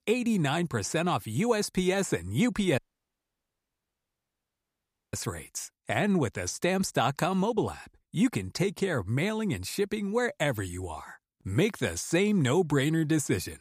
89% off USPS and UPS rates. And with the Stamps.com mobile app, you can take care of mailing and shipping wherever you are. Make the same no brainer decision